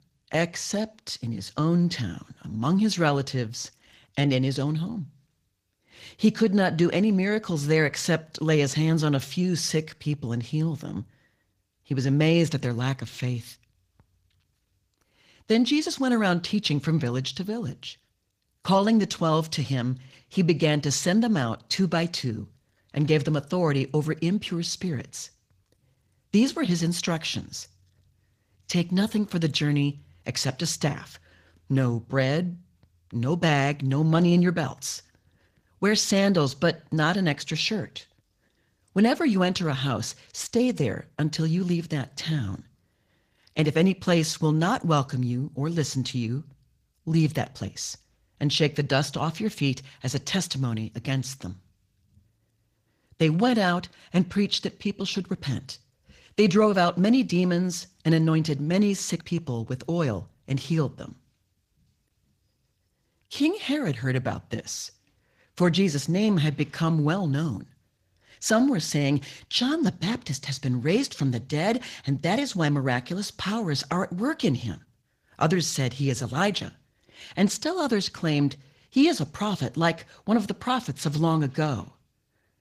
except in his own town, among his relatives, and in his own home. He could not do any miracles there except lay his hands on a few sick people and heal them. He was amazed at their lack of faith. Then Jesus went around teaching from village to village. Calling the twelve to him, he began to send them out two by two and gave them authority over impure spirits. These were his instructions. Take nothing for the journey except a staff. No bread, no bag, no money in your belts. Wear sandals, but not an extra shirt. Whenever you enter a house, stay there until you leave that town. And if any place will not welcome you or listen to you, leave that place and shake the dust off your feet as a testimony against them. They went out and preached that people should repent. They drove out many demons and anointed many sick people with oil and healed them. King Herod heard about this, for Jesus' name had become well known. Some were saying, John the Baptist has been raised from the dead, and that is why miraculous powers are at work in him. Others said, he is Elijah. And still others claimed, he is a prophet, like one of the prophets of long ago.